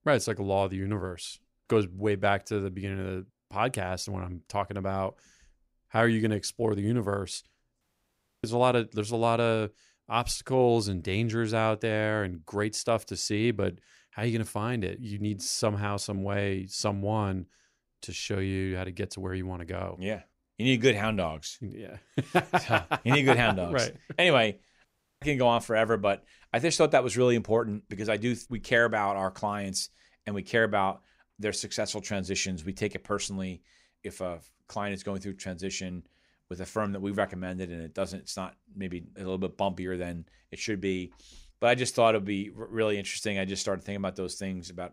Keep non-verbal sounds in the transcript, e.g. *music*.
Right. It's like a law of the universe. It goes way back to the beginning of the podcast and when I'm talking about how are you going to explore the universe There's a lot of there's a lot of Obstacles and dangers out there, and great stuff to see, but how are you going to find it? You need somehow, some way, someone to show you how to get to where you want to go. Yeah. You need good hound dogs. Yeah. *laughs* so. You need good hound dogs. Right. Anyway, I can go on forever, but I just thought that was really important because I do, we care about our clients and we care about their successful transitions. We take it personally. If a client is going through transition, with a firm that we've recommended and it doesn't, it's not maybe a little bit bumpier than it should be. But I just thought it would be really interesting. I just started thinking about those things